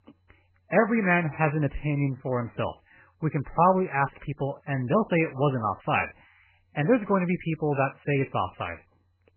"Every man has an opinion for himself." We can probably ask people, and they'll say it wasn't offside. And there's going to be people that say it's offside.